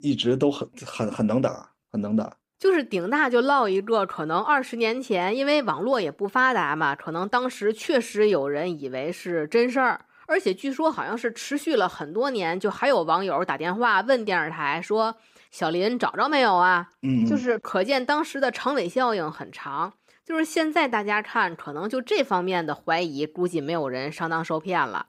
一直都很很很能打，很能打。就是顶大就唠一个，可能二十年前，因为网络也不发达嘛，可能当时确实有人以为是真事儿。而且据说好像是持续了很多年，就还有网友打电话问电视台说：“小林找着没有啊？”嗯，就是可见当时的长尾效应很长。就是现在大家看，可能就这方面的怀疑，估计没有人上当受骗